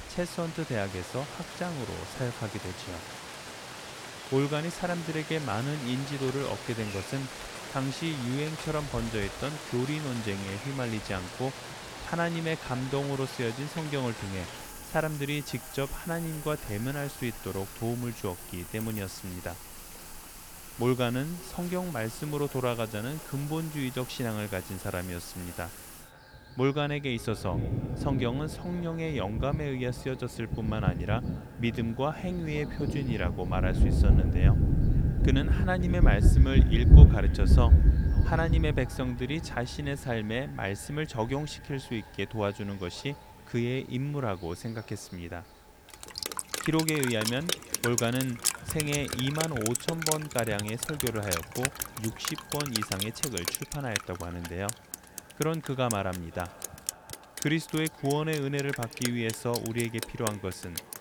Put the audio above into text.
체스헌트 대학에서 학장으로 사역하게 되지요. 몰간이 사람들에게 많은 인지도를 얻게 된 것은 당시 유행처럼 번져있던 교리 논쟁에 휘말리지 않고, 하나님의 감동으로 쓰여진 성경을 통해 사람들이 직접 하나님과 대면할 수 있도록 도움을 주었기 때문이었습니다. 몰간은 성경 말씀으로 돌아가자는 근본주의적 신앙을 가진 사람이었습니다. 몰간에게 있어서 성경은 성령의 영감에 의해 쓰여졌을 뿐만 아니라 믿음과 행위의 표준이라고 말할 수 있었는데요. 그는 하나님의 말씀을 읽고 가르쳐서 하나님의 백성들이 자신의 삶에 말씀을 적용시킬 수 있게 도와주는 것이 그의 임무라고 생각했습니다. 기록에 의하면 몰가는 생애 2만 5천 번 가량의 설교를 하였고 60권 이상의 책을 출판하였다고 하는데요. 그런 그가 말합니다. 그리스도의 구원의 은혜를 받기 위해서 우리에게 필요한 것은